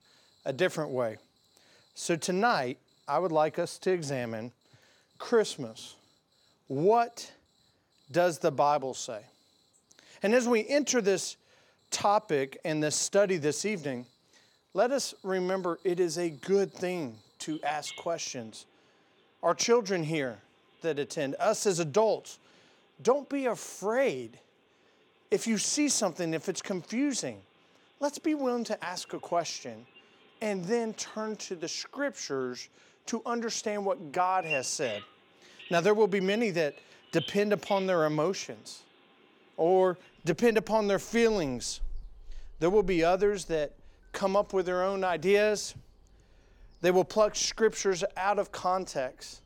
a different way. So tonight, I would like us to examine Christmas. What does the Bible say? And as we enter this topic and this study this evening, let us remember it is a good thing to ask questions. Our children here that attend, us as adults, don't be afraid. If you see something, if it's confusing, let's be willing to ask a question and then turn to the scriptures to understand what God has said. Now, there will be many that depend upon their emotions or depend upon their feelings. There will be others that come up with their own ideas. They will pluck scriptures out of context.